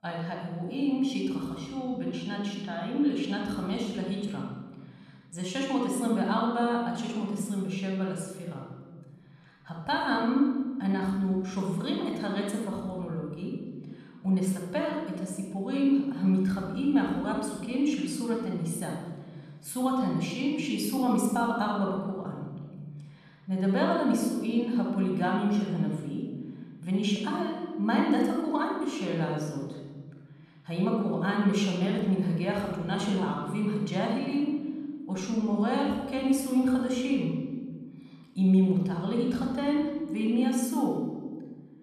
על האירועים שהתרחשו בין שנת 2 לשנת 5 להיג'רה, זה 624 עד 627 לספירה. הפעם אנחנו שוברים את הרצף הכרונולוגי, ונספר את הסיפורים המתחבאים מאחורי הפסוקים של סורת הניסה, סורת הנשים, שהיא סורה מספר 4 בקוראן. נדבר על הנישואין הפוליגמיים של הנביא, ונשאל מה עמדת הקוראן בשאלה הזאת. האם הקוראן משמר את מנהגי החתונה של הערבים הג'אהילים, או שהוא מורה על חוקי נישואין חדשים? עם מי מותר להתחתן ועם מי אסור?